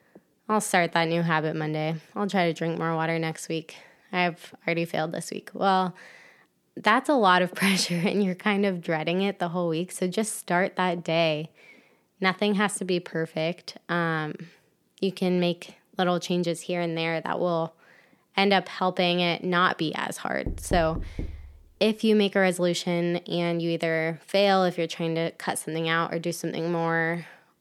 I'll start that new habit Monday. I'll try to drink more water next week. I have already failed this week. Well, that's a lot of pressure and you're kind of dreading it the whole week. So just start that day. Nothing has to be perfect. Um, you can make little changes here and there that will end up helping it not be as hard. So if you make a resolution and you either fail if you're trying to cut something out or do something more,